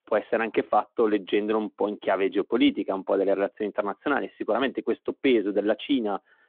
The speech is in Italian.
può essere anche fatto leggendo un po' in chiave geopolitica, un po' delle relazioni internazionali, sicuramente questo peso della Cina